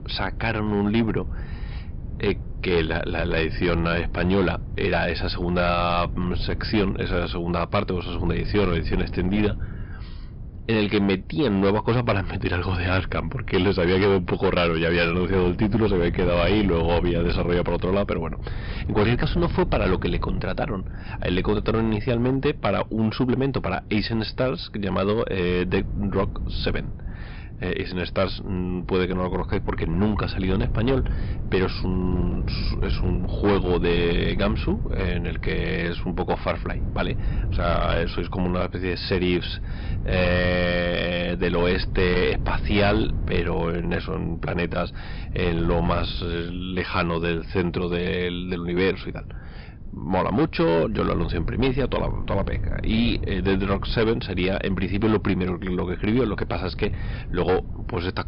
sacaron un libro eh, que la, la, la edición española era esa segunda mm, sección, esa segunda parte o esa segunda edición o edición extendida. En el que metían nuevas cosas para meter algo de Arkham, porque les había quedado un poco raro. Ya habían anunciado el título, se había quedado ahí, luego había desarrollado por otro lado, pero bueno. En cualquier caso, no fue para lo que le contrataron. A él le contrataron inicialmente para un suplemento para Asian Stars llamado Dead eh, Rock 7. Y eh, Stars puede que no lo conozcáis porque nunca ha salido en español, pero es un, es un juego de Gamsu en el que es un poco Farfly, ¿vale? O sea, sois como una especie de serifs eh, del oeste espacial, pero en eso, en planetas en lo más lejano del centro del, del universo y tal. Mola mucho, yo lo anuncio en primicia, toda la, toda la pesca. Y the eh, Rock 7 sería, en principio, lo primero que, lo que escribió. Lo que pasa es que luego, pues estas